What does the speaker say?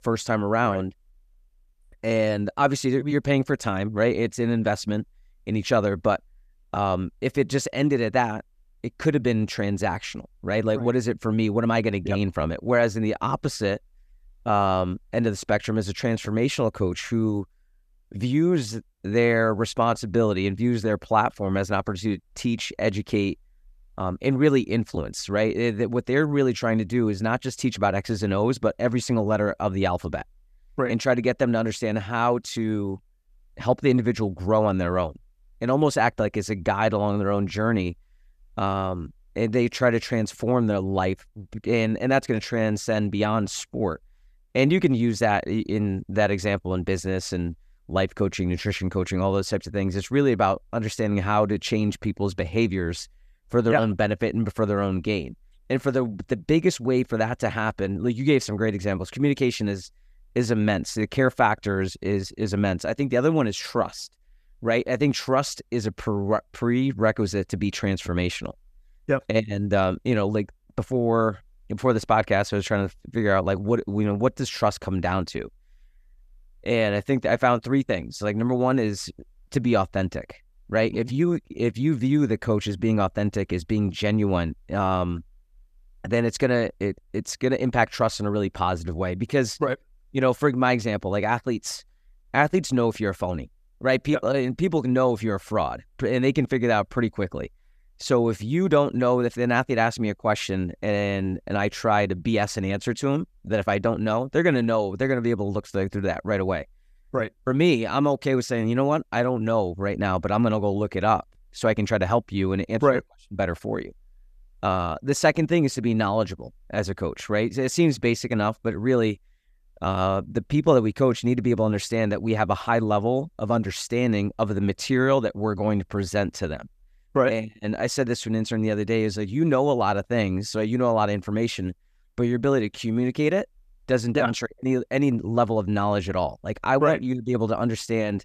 first time around right. And obviously, you're paying for time, right? It's an investment in each other. But um, if it just ended at that, it could have been transactional, right? Like, right. what is it for me? What am I going to yep. gain from it? Whereas, in the opposite um, end of the spectrum, is a transformational coach who views their responsibility and views their platform as an opportunity to teach, educate, um, and really influence, right? It, that what they're really trying to do is not just teach about X's and O's, but every single letter of the alphabet. Right. And try to get them to understand how to help the individual grow on their own and almost act like it's a guide along their own journey. Um, and they try to transform their life, and, and that's going to transcend beyond sport. And you can use that in that example in business and life coaching, nutrition coaching, all those types of things. It's really about understanding how to change people's behaviors for their yeah. own benefit and for their own gain. And for the the biggest way for that to happen, like you gave some great examples, communication is is immense the care factors is is immense i think the other one is trust right i think trust is a prerequisite to be transformational yeah and um you know like before before this podcast i was trying to figure out like what you know what does trust come down to and i think that i found three things like number one is to be authentic right mm-hmm. if you if you view the coach as being authentic as being genuine um then it's gonna it it's gonna impact trust in a really positive way because right. You know, for my example, like athletes, athletes know if you're a phony, right? People yeah. and people can know if you're a fraud, and they can figure that out pretty quickly. So if you don't know, if an athlete asks me a question and and I try to BS an answer to them, that if I don't know, they're gonna know, they're gonna be able to look through that right away. Right. For me, I'm okay with saying, you know what? I don't know right now, but I'm gonna go look it up so I can try to help you and answer right. it question better for you. Uh, the second thing is to be knowledgeable as a coach, right? It seems basic enough, but really uh, the people that we coach need to be able to understand that we have a high level of understanding of the material that we're going to present to them. Right. And, and I said this to an intern the other day is that like, you know a lot of things, so you know a lot of information, but your ability to communicate it doesn't yeah. demonstrate any, any level of knowledge at all. Like, I right. want you to be able to understand